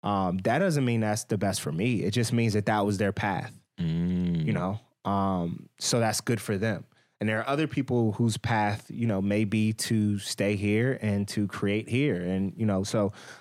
um, that doesn't mean that's the best for me. It just means that that was their path, mm. you know. Um, so that's good for them and there are other people whose path you know may be to stay here and to create here and you know so